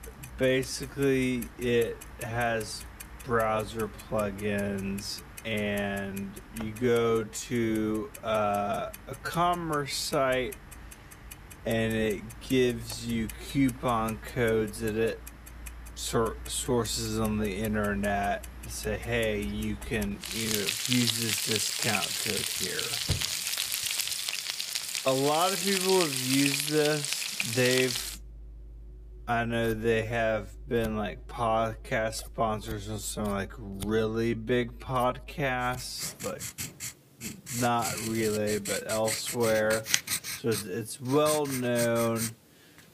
basically it has browser plugins and you go to uh, a commerce site and it gives you coupon codes that it Sources on the internet and say, hey, you can, you know, if you use this discount code here. A lot of people have used this. They've, I know they have been like podcast sponsors on some like really big podcasts, like not Relay, but elsewhere. So it's, it's well known.